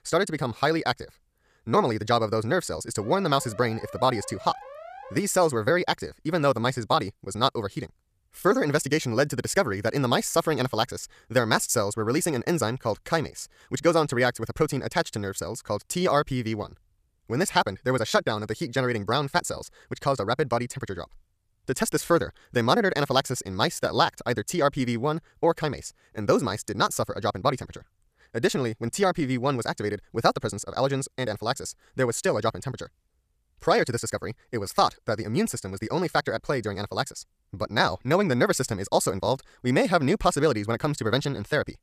started to become highly active. Normally, the job of those nerve cells is to warn the mouse's brain if the body is too hot. These cells were very active even though the mice's body was not overheating. Further investigation led to the discovery that in the mice suffering anaphylaxis, their mast cells were releasing an enzyme called chymase, which goes on to react with a protein attached to nerve cells called TRPV1. When this happened, there was a shutdown of the heat generating brown fat cells, which caused a rapid body temperature drop. To test this further, they monitored anaphylaxis in mice that lacked either TRPV1 or chymase, and those mice did not suffer a drop in body temperature. Additionally, when TRPV1 was activated without the presence of allergens and anaphylaxis, there was still a drop in temperature. Prior to this discovery, it was thought that the immune system was the only factor at play during anaphylaxis. But now, knowing the nervous system is also involved, we may have new possibilities when it comes to prevention and therapy.